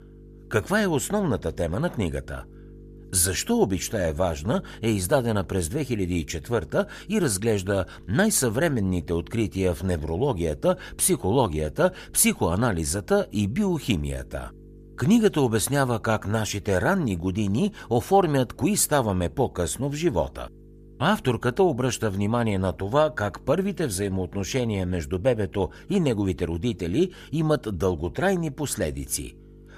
Каква е основната тема на книгата? Защо обичта е важна е издадена през 2004 и разглежда най-съвременните открития в неврологията, психологията, психоанализата и биохимията. Книгата обяснява как нашите ранни години оформят кои ставаме по-късно в живота. Авторката обръща внимание на това, как първите взаимоотношения между бебето и неговите родители имат дълготрайни последици.